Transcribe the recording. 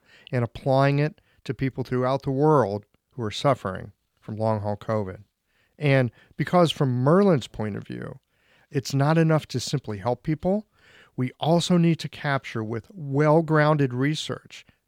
and applying it to people throughout the world who are suffering from long haul COVID. And because, from Merlin's point of view, it's not enough to simply help people. We also need to capture with well grounded research